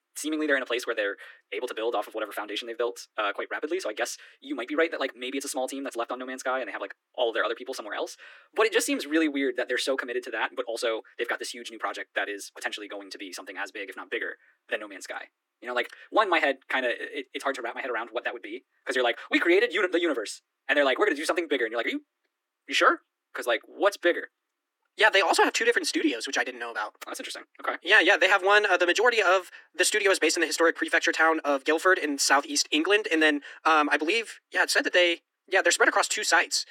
seemingly they're in a place where they're able to build off of whatever foundation they've built uh, quite rapidly. So I guess you might be right that like maybe it's a small team that's left on No Man's Sky, and they have like all of their other people somewhere else. But it just seems really weird that they're so committed to that, but also they've got this huge new project that is potentially going to be something as big, if not bigger, than no man's Sky. You know like one, my head kind of it, it's hard to wrap my head around what that would be because you're like, we created uni- the universe. And they're like, we're gonna do something bigger and you're like, are you? you sure? Because like, what's bigger? Yeah, they also have two different studios, which I didn't know about. Oh, that's interesting. Okay. Yeah, yeah. They have one. Uh, the majority of the studio is based in the historic prefecture town of Guildford in Southeast England. And then um, I believe, yeah, it said that they yeah they're spread across two sites